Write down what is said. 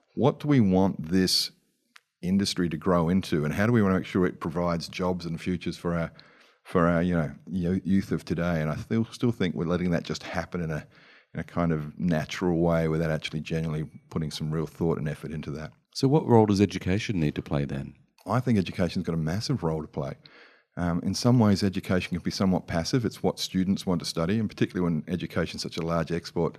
what do we want this industry to grow into, and how do we want to make sure it provides jobs and futures for our? For our you know, youth of today. And I still think we're letting that just happen in a, in a kind of natural way without actually genuinely putting some real thought and effort into that. So, what role does education need to play then? I think education's got a massive role to play. Um, in some ways, education can be somewhat passive, it's what students want to study. And particularly when education is such a large export